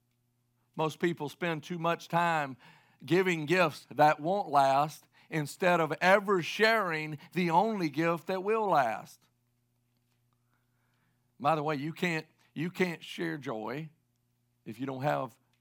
most people spend too much time giving gifts that won't last Instead of ever sharing the only gift that will last. By the way, you can't, you can't share joy if you don't have